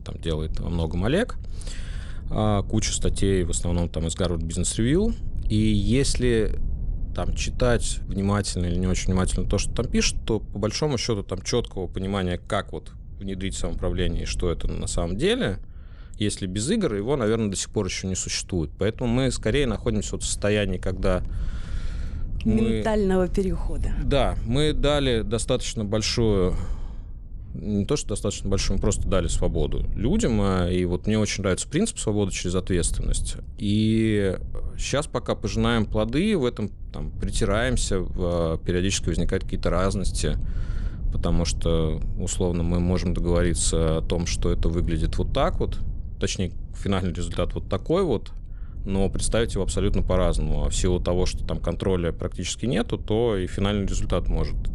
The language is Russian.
там делает во многом Олег. Куча статей в основном там из Garden Business Review. И если там читать внимательно или не очень внимательно то, что там пишет, то по большому счету там четкого понимания, как вот внедрить самоуправление и что это на самом деле, если без игр его, наверное, до сих пор еще не существует. Поэтому мы скорее находимся вот в состоянии, когда... Мы, ментального перехода. Да, мы дали достаточно большую не то, что достаточно большой, мы просто дали свободу людям. И вот мне очень нравится принцип свободы через ответственность. И сейчас пока пожинаем плоды, в этом там, притираемся, периодически возникают какие-то разности, потому что, условно, мы можем договориться о том, что это выглядит вот так вот, точнее, финальный результат вот такой вот, но представить его абсолютно по-разному. А в силу того, что там контроля практически нету, то и финальный результат может